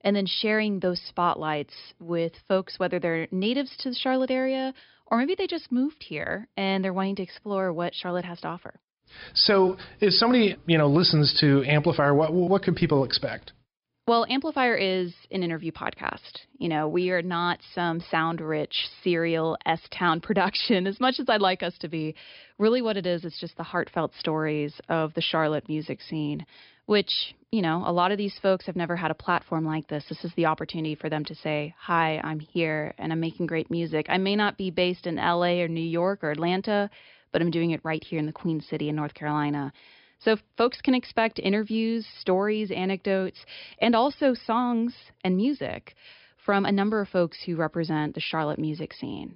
and then sharing those spotlights with folks, whether they're natives to the Charlotte area or maybe they just moved here and they're wanting to explore what Charlotte has to offer. So, if somebody you know, listens to Amplifier, what, what can people expect? Well, Amplifier is an interview podcast. You know, we are not some sound rich, serial S town production as much as I'd like us to be. Really, what it is, is just the heartfelt stories of the Charlotte music scene, which, you know, a lot of these folks have never had a platform like this. This is the opportunity for them to say, Hi, I'm here and I'm making great music. I may not be based in LA or New York or Atlanta, but I'm doing it right here in the Queen City in North Carolina. So, folks can expect interviews, stories, anecdotes, and also songs and music from a number of folks who represent the Charlotte music scene.